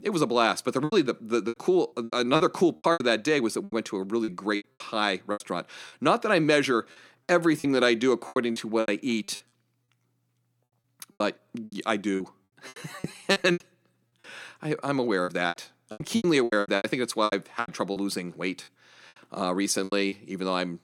it was a blast. But the, really, the, the, the cool, uh, another cool part of that day was that we went to a really great Thai restaurant. Not that I measure everything that I do according to what I eat. But I do, and I, I'm aware of that. I'm keenly aware of that. I think that's why I've had trouble losing weight uh, recently, even though I'm